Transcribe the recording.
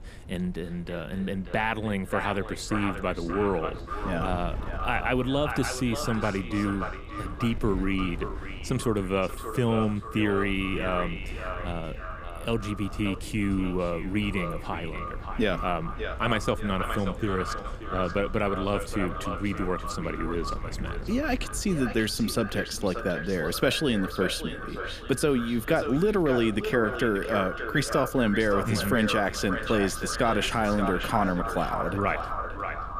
and and uh, and, and battling for how they're perceived by the world. Yeah. Uh, I, I would love to see somebody do a deeper read, some sort of a film theory, um, uh, LGBTQ uh, reading of Highlander. Yeah, um, I myself am not a film theorist, uh, but but I would love to to read the work of somebody who is on this matter. Yeah, I could see that there's some subtext like that there, especially in the first movie. But so you've got literally the character uh, Christophe Lambert with his mm-hmm. French accent plays the Scottish Highlander Connor MacLeod. Right.